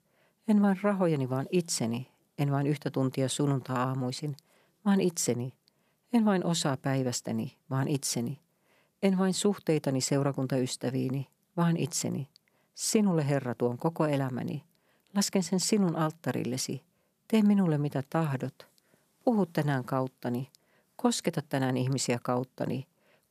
en vain rahojani, vaan itseni, en vain yhtä tuntia sununtaa aamuisin, vaan itseni. En vain osaa päivästäni, vaan itseni. En vain suhteitani seurakuntaystäviini, vaan itseni. Sinulle, Herra, tuon koko elämäni. Lasken sen sinun alttarillesi. Tee minulle mitä tahdot. Puhu tänään kauttani. Kosketa tänään ihmisiä kauttani.